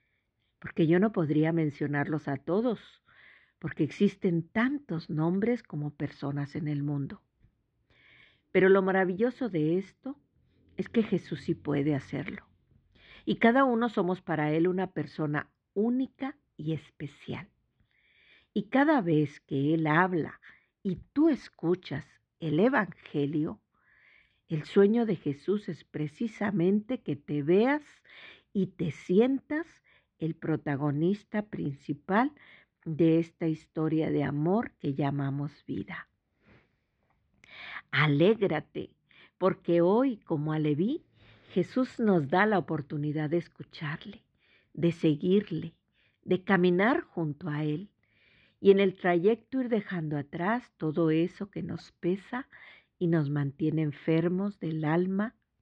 Porque yo no podría mencionarlos a todos, porque existen tantos nombres como personas en el mundo. Pero lo maravilloso de esto es que Jesús sí puede hacerlo. Y cada uno somos para Él una persona única y especial. Y cada vez que Él habla y tú escuchas el Evangelio, el sueño de Jesús es precisamente que te veas y te sientas el protagonista principal de esta historia de amor que llamamos vida. Alégrate porque hoy, como Aleví, Jesús nos da la oportunidad de escucharle, de seguirle, de caminar junto a Él y en el trayecto ir dejando atrás todo eso que nos pesa y nos mantiene enfermos del alma